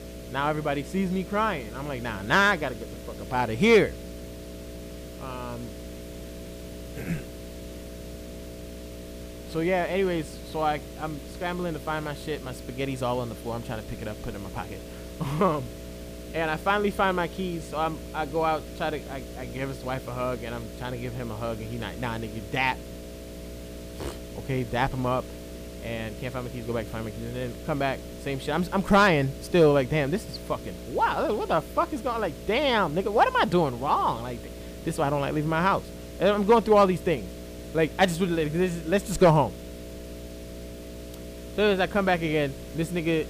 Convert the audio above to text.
Now everybody sees me crying. I'm like, nah, nah. I gotta get the fuck up out of here. Um. So yeah. Anyways, so I I'm scrambling to find my shit. My spaghetti's all on the floor. I'm trying to pick it up, put it in my pocket. um, And I finally find my keys. So I am I go out, try to I, I give his wife a hug, and I'm trying to give him a hug, and he not. Nah, nigga, dap. okay, dap him up. And can't find my keys. Go back and find my keys, and then come back. Same shit. I'm I'm crying still. Like damn, this is fucking wow. What the fuck is going? On? Like damn, nigga, what am I doing wrong? Like this is why I don't like leaving my house. And I'm going through all these things like, I just, would let's just go home, so as I come back again, this nigga